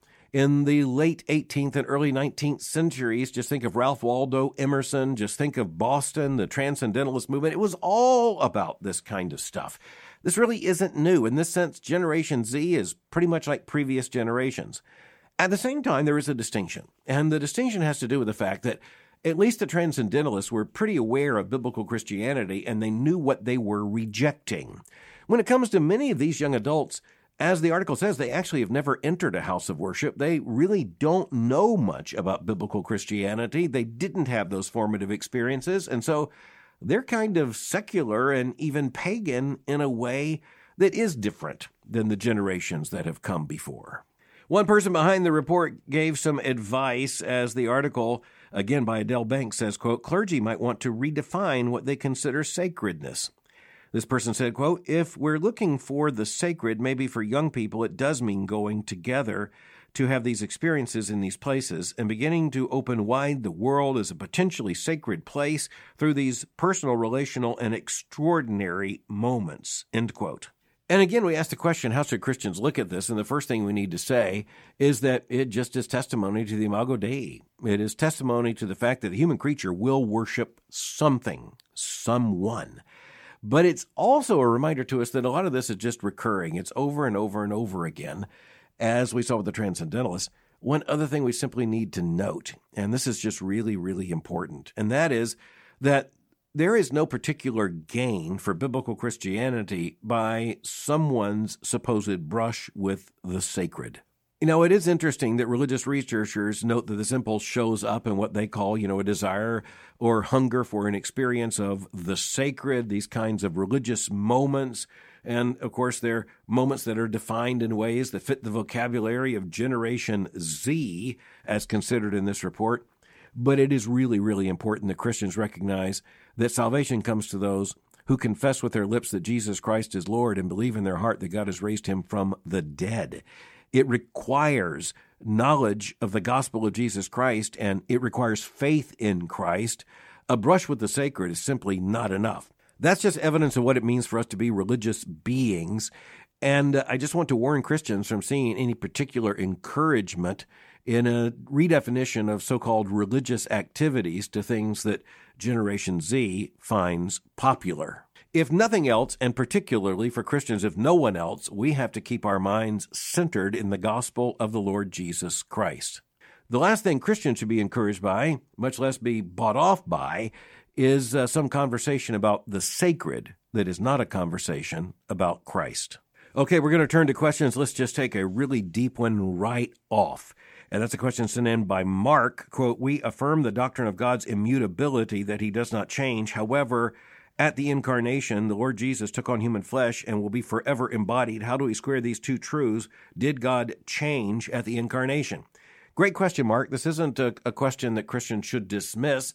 in the late 18th and early 19th centuries. Just think of Ralph Waldo Emerson, just think of Boston, the transcendentalist movement. It was all about this kind of stuff. This really isn't new. In this sense, Generation Z is pretty much like previous generations. At the same time, there is a distinction, and the distinction has to do with the fact that at least the Transcendentalists were pretty aware of Biblical Christianity and they knew what they were rejecting. When it comes to many of these young adults, as the article says, they actually have never entered a house of worship. They really don't know much about Biblical Christianity. They didn't have those formative experiences, and so they're kind of secular and even pagan in a way that is different than the generations that have come before. One person behind the report gave some advice as the article, again by Adele Banks, says, quote, clergy might want to redefine what they consider sacredness. This person said, quote, If we're looking for the sacred, maybe for young people it does mean going together to have these experiences in these places, and beginning to open wide the world as a potentially sacred place through these personal, relational, and extraordinary moments, end quote. And again, we ask the question how should Christians look at this? And the first thing we need to say is that it just is testimony to the Imago Dei. It is testimony to the fact that the human creature will worship something, someone. But it's also a reminder to us that a lot of this is just recurring. It's over and over and over again. As we saw with the Transcendentalists, one other thing we simply need to note, and this is just really, really important, and that is that. There is no particular gain for biblical Christianity by someone's supposed brush with the sacred. You know, it is interesting that religious researchers note that this impulse shows up in what they call, you know, a desire or hunger for an experience of the sacred, these kinds of religious moments. And of course, they're moments that are defined in ways that fit the vocabulary of Generation Z, as considered in this report. But it is really, really important that Christians recognize. That salvation comes to those who confess with their lips that Jesus Christ is Lord and believe in their heart that God has raised him from the dead. It requires knowledge of the gospel of Jesus Christ and it requires faith in Christ. A brush with the sacred is simply not enough. That's just evidence of what it means for us to be religious beings. And I just want to warn Christians from seeing any particular encouragement. In a redefinition of so called religious activities to things that Generation Z finds popular. If nothing else, and particularly for Christians, if no one else, we have to keep our minds centered in the gospel of the Lord Jesus Christ. The last thing Christians should be encouraged by, much less be bought off by, is uh, some conversation about the sacred that is not a conversation about Christ. Okay, we're going to turn to questions. Let's just take a really deep one right off. And that's a question sent in by Mark. Quote, We affirm the doctrine of God's immutability that he does not change. However, at the incarnation, the Lord Jesus took on human flesh and will be forever embodied. How do we square these two truths? Did God change at the incarnation? Great question, Mark. This isn't a, a question that Christians should dismiss.